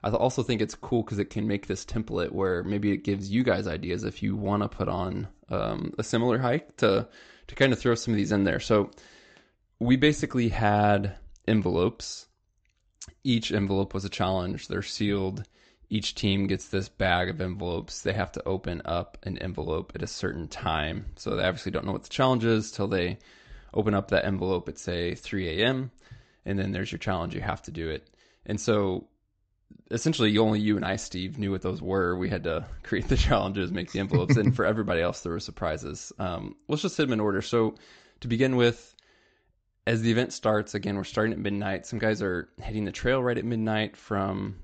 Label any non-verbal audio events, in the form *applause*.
I also think it's cool because it can make this template where maybe it gives you guys ideas if you want to put on um, a similar hike to... To kind of throw some of these in there. So we basically had envelopes. Each envelope was a challenge. They're sealed. Each team gets this bag of envelopes. They have to open up an envelope at a certain time. So they obviously don't know what the challenge is till they open up that envelope at say 3 a.m. And then there's your challenge. You have to do it. And so Essentially, only you and I, Steve, knew what those were. We had to create the challenges, make the envelopes. *laughs* and for everybody else, there were surprises. Um, let's just hit them in order. So, to begin with, as the event starts, again, we're starting at midnight. Some guys are hitting the trail right at midnight from